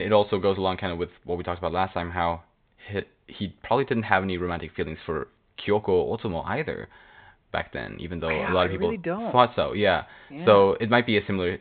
it also goes along kind of with what we talked about last time, how he, he probably didn't have any romantic feelings for Kyoko Otomo either, back then, even though oh, yeah, a lot I of people really thought so. Yeah. yeah, so it might be a similar